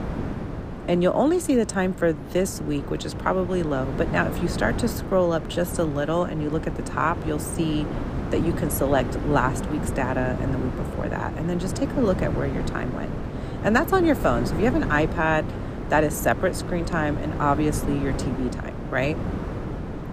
and you'll only see the time for this week, which is probably low. But now, if you start to scroll up just a little and you look at the top, you'll see that you can select last week's data and the week before that. And then just take a look at where your time went. And that's on your phone. So if you have an iPad, that is separate screen time and obviously your TV time, right?